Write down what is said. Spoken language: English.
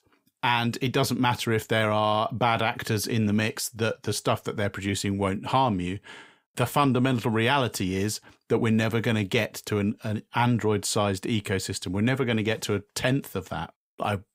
and it doesn't matter if there are bad actors in the mix that the stuff that they're producing won't harm you. The fundamental reality is that we're never going to get to an, an Android sized ecosystem. We're never going to get to a tenth of that, I